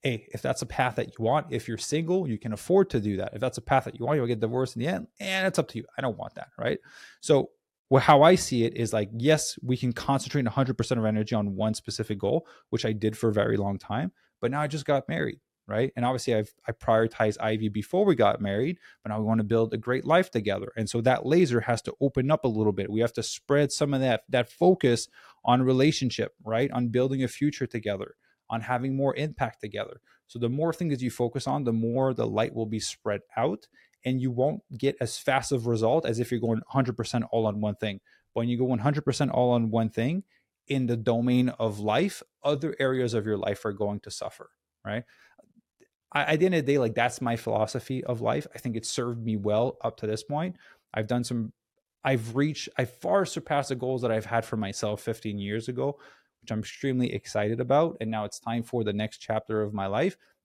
Hey, if that's a path that you want, if you're single, you can afford to do that. If that's a path that you want, you'll get divorced in the end, and it's up to you. I don't want that. Right. So, well, how I see it is like, yes, we can concentrate 100% of our energy on one specific goal, which I did for a very long time, but now I just got married. Right. And obviously, I've, i prioritized Ivy before we got married, but now we want to build a great life together. And so, that laser has to open up a little bit. We have to spread some of that that focus on relationship, right, on building a future together. On having more impact together. So the more things you focus on, the more the light will be spread out, and you won't get as fast of result as if you're going 100% all on one thing. When you go 100% all on one thing, in the domain of life, other areas of your life are going to suffer. Right? I, at the end of the day, like that's my philosophy of life. I think it served me well up to this point. I've done some. I've reached. I far surpassed the goals that I've had for myself 15 years ago. Which I'm extremely excited about, and now it's time for the next chapter of my life.